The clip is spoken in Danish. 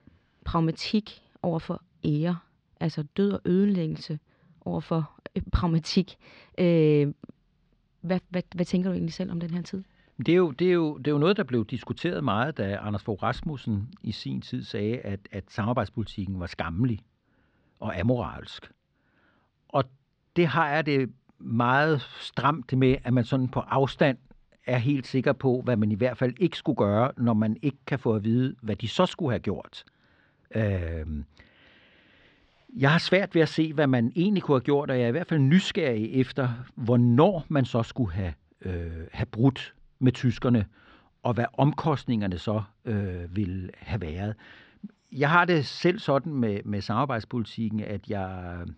pragmatik overfor ære, altså død og ødelæggelse overfor øh, pragmatik. Øh, hvad, hvad, hvad tænker du egentlig selv om den her tid? Det er, jo, det, er jo, det er jo noget, der blev diskuteret meget, da Anders Fogh Rasmussen i sin tid sagde, at, at samarbejdspolitikken var skammelig og amoralsk. Og det har jeg det meget stramt med, at man sådan på afstand er helt sikker på, hvad man i hvert fald ikke skulle gøre, når man ikke kan få at vide, hvad de så skulle have gjort. Øh, jeg har svært ved at se, hvad man egentlig kunne have gjort, og jeg er i hvert fald nysgerrig efter, hvornår man så skulle have, øh, have brudt, med tyskerne, og hvad omkostningerne så øh, vil have været. Jeg har det selv sådan med, med samarbejdspolitikken, at jeg,